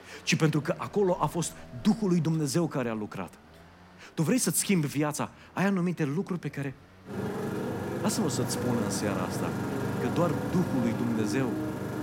Ci pentru că acolo a fost Duhul lui Dumnezeu care a lucrat. Tu vrei să-ți schimbi viața, ai anumite lucruri pe care... Lasă-mă să-ți spun în seara asta că doar Duhul lui Dumnezeu